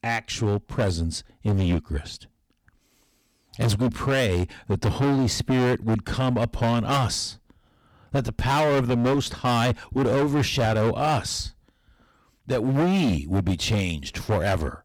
actual presence in the Eucharist? As we pray that the Holy Spirit would come upon us, that the power of the Most High would overshadow us, that we would be changed forever